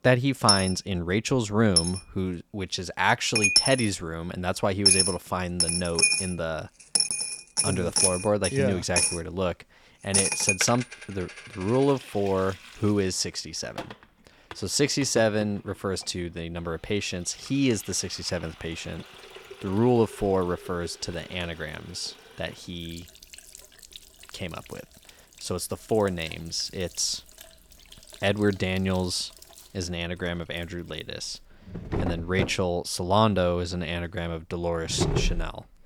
that he finds in Rachel's room, who, which is actually Teddy's room. And that's why he was able to find the note in the, mm-hmm. under the floorboard. Like yeah. he knew exactly where to look. And it said some, the, the rule of four, who is 67. So 67 refers to the number of patients. He is the 67th patient. The rule of four refers to the anagrams that he came up with. So it's the four names. It's, edward daniels is an anagram of andrew Latis. and then rachel solando is an anagram of dolores chanel